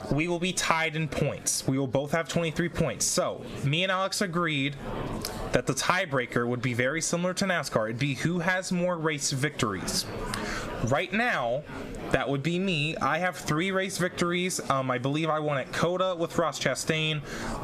We will be tied in points. We will both have 23 points. So me and Alex agreed that the tiebreaker would be very similar to NASCAR. It'd be who has more race victories. Right now, that would be me. I have three race victories. Um, I believe I won at Coda with Ross Chastain,